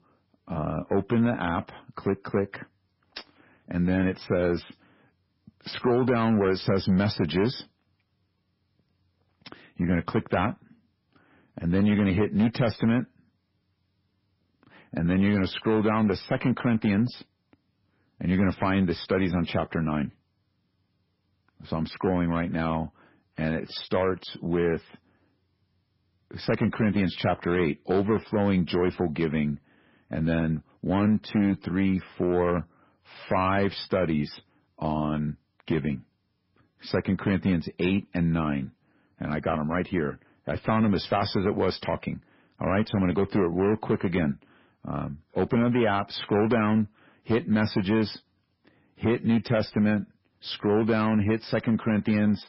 uh, open the app, click, click, and then it says, scroll down where it says messages. You're going to click that, and then you're going to hit New Testament, and then you're going to scroll down to Second Corinthians and you're going to find the studies on chapter nine. So I'm scrolling right now and it starts with second Corinthians chapter eight, Overflowing joyful giving, and then one, two, three, four, five studies on giving. Second Corinthians eight and nine. And I got them right here. I found them as fast as it was talking. All right, so I'm going to go through it real quick again. Um, open up the app, scroll down, hit Messages, hit New Testament, scroll down, hit Second Corinthians,